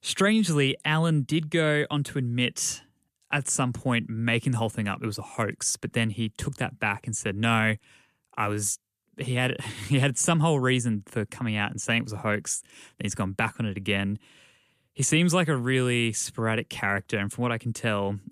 strangely alan did go on to admit at some point making the whole thing up it was a hoax but then he took that back and said no i was he had he had some whole reason for coming out and saying it was a hoax and he's gone back on it again he seems like a really sporadic character, and from what I can tell,